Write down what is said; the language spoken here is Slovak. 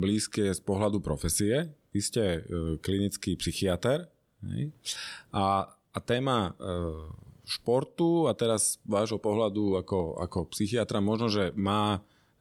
blízke z pohľadu profesie. Vy ste e, klinický psychiatér a, a téma e, športu a teraz vášho pohľadu ako, ako psychiatra, možno, že